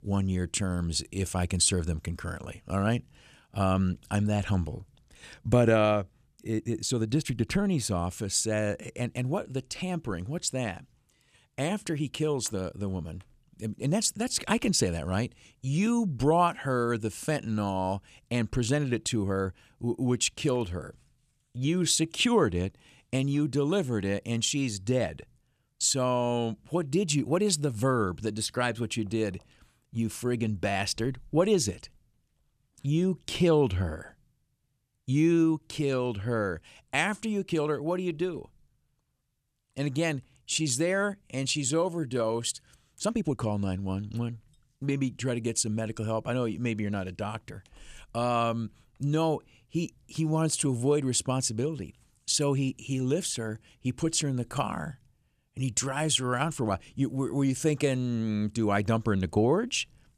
one-year terms if i can serve them concurrently. all right? Um, i'm that humble. but uh, it, it, so the district attorney's office uh, and, and what the tampering, what's that? After he kills the, the woman, and that's, that's, I can say that, right? You brought her the fentanyl and presented it to her, which killed her. You secured it and you delivered it, and she's dead. So, what did you, what is the verb that describes what you did, you friggin' bastard? What is it? You killed her. You killed her. After you killed her, what do you do? And again, she's there and she's overdosed. Some people would call 911. Maybe try to get some medical help. I know maybe you're not a doctor. Um, no, he he wants to avoid responsibility. So he, he lifts her, he puts her in the car, and he drives her around for a while. You, were, were you thinking, do I dump her in the gorge?